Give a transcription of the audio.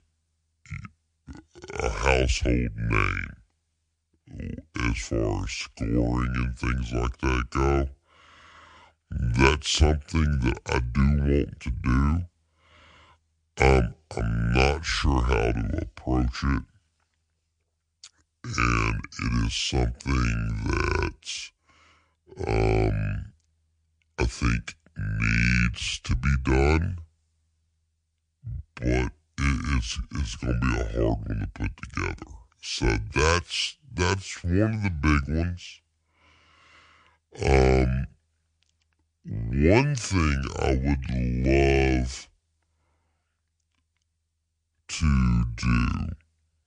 a household name, as far as scoring and things like that go. That's something that I do want to do. Um, I'm not sure how to approach it, and it is something that um, I think needs to be done. But it's—it's it's going to be a hard one to put together. So that's—that's that's one of the big ones. Um, one thing I would love to do,